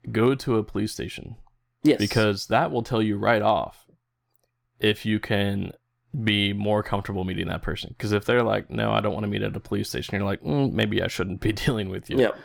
go to a police station. Yes. Because that will tell you right off if you can be more comfortable meeting that person because if they're like no I don't want to meet at a police station you're like mm, maybe I shouldn't be dealing with you. Yep.